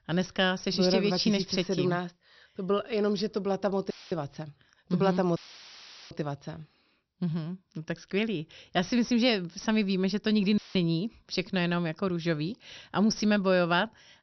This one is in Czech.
A dneska jsi ještě rok větší 2017. než předtím. To bylo, jenom, že to byla ta motivace. To mm-hmm. byla ta motivace. Mm-hmm. No tak skvělý. Já si myslím, že sami víme, že to nikdy není. Všechno jenom jako růžový. A musíme bojovat.